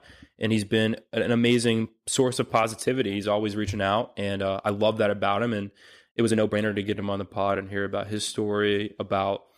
And he's been a, an amazing source of positivity. He's always reaching out. And uh, I love that about him. And it was a no brainer to get him on the pod and hear about his story about,